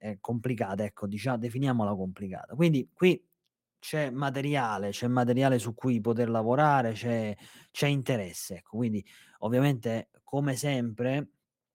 eh, complicata. Ecco, diciamo, definiamola complicata. Quindi, qui c'è materiale, c'è materiale su cui poter lavorare, c'è, c'è interesse. Ecco, quindi, ovviamente, come sempre,